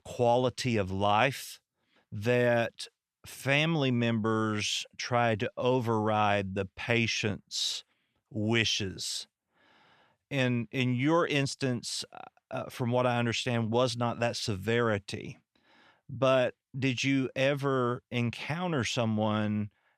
quality of life that, Family members tried to override the patient's wishes, and in your instance, uh, from what I understand, was not that severity. But did you ever encounter someone